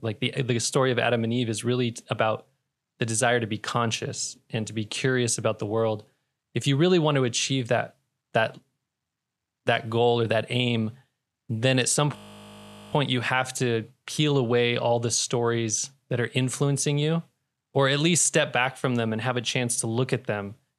like the the story of Adam and Eve is really about the desire to be conscious and to be curious about the world if you really want to achieve that that that goal or that aim then at some point you have to peel away all the stories that are influencing you or at least step back from them and have a chance to look at them